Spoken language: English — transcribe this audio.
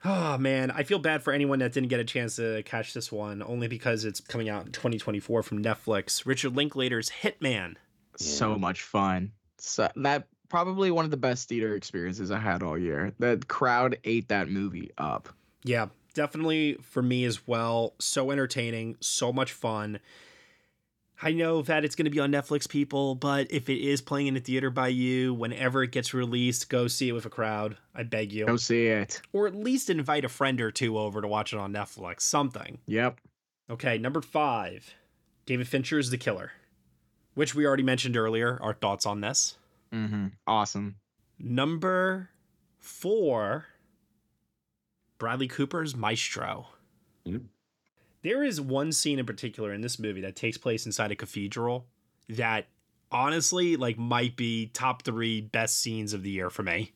Oh man, I feel bad for anyone that didn't get a chance to catch this one only because it's coming out in 2024 from Netflix, Richard Linklater's Hitman. So much fun. So That my- Probably one of the best theater experiences I had all year. The crowd ate that movie up. Yeah, definitely for me as well. So entertaining, so much fun. I know that it's going to be on Netflix, people, but if it is playing in a theater by you, whenever it gets released, go see it with a crowd. I beg you. Go see it. Or at least invite a friend or two over to watch it on Netflix, something. Yep. Okay, number five David Fincher is the killer, which we already mentioned earlier. Our thoughts on this. Mm-hmm. awesome number four bradley cooper's maestro mm-hmm. there is one scene in particular in this movie that takes place inside a cathedral that honestly like might be top three best scenes of the year for me